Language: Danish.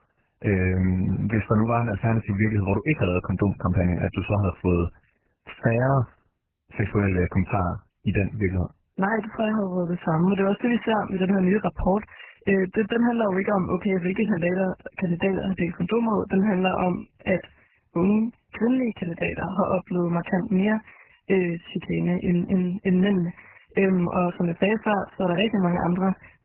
øh, hvis der nu var en alternativ virkelighed, hvor du ikke havde lavet kondomkampagnen, at du så havde fået færre seksuelle kommentarer i den virkelighed? Nej, det tror jeg, jeg havde været det samme, og det er også det vi ser med den her nye rapport. Æ, det den handler jo ikke om, okay, hvilke kandidater, kandidater har delt kondomer ud. Den handler om, at unge kvindelige kandidater har oplevet markant mere øh, chikane end, end, end mændene. Og som jeg sagde før, så er der rigtig mange andre